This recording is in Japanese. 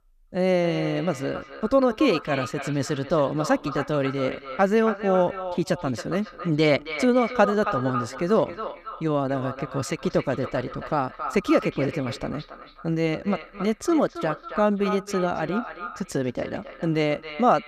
、えー、まずことの経緯から説明すると、まあ、さっき言った通りで、風をこう引いちゃったんですよね。で、普通の風邪だと思うんですけど、要はなんか結構咳とか出たりとか、咳が結構出てましたね。んで、まあ、熱も若干微熱がありつつみたいな。んで、まあ